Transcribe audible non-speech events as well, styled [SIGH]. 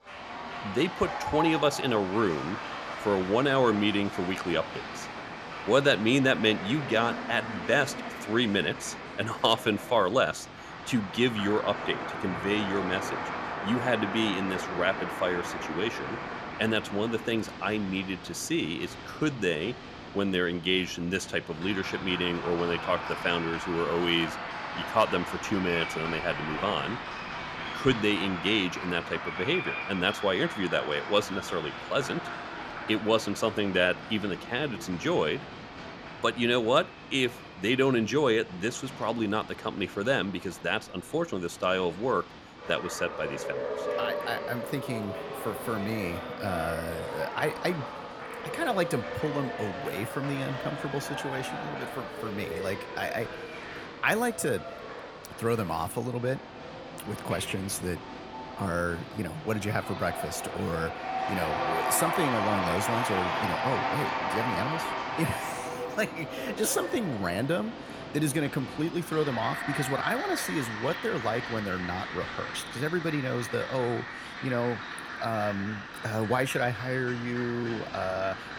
They put 20 of us in a room. For a one hour meeting for weekly updates. What did that mean? That meant you got at best three minutes and often far less to give your update, to convey your message. You had to be in this rapid fire situation. And that's one of the things I needed to see is could they, when they're engaged in this type of leadership meeting or when they talk to the founders who were always, you caught them for two minutes and then they had to move on, could they engage in that type of behavior? And that's why I interviewed that way. It wasn't necessarily pleasant. It wasn't something that even the candidates enjoyed, but you know what? If they don't enjoy it, this was probably not the company for them because that's unfortunately the style of work that was set by these founders. I, I, I'm thinking for for me, uh, I I, I kind of like to pull them away from the uncomfortable situation a little bit. For, for me, like I, I I like to throw them off a little bit with questions that. Are you know what did you have for breakfast or you know something along those lines or you know oh hey do you have any animals you [LAUGHS] like just something random that is going to completely throw them off because what I want to see is what they're like when they're not rehearsed because everybody knows the oh you know um uh, why should I hire you uh